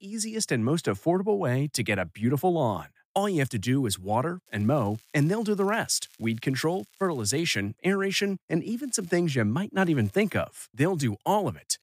easiest and most affordable way to get a beautiful lawn. All you have to do is water and mow, and they'll do the rest: weed control, fertilization, aeration, and even some things you might not even think of. They'll do all of it,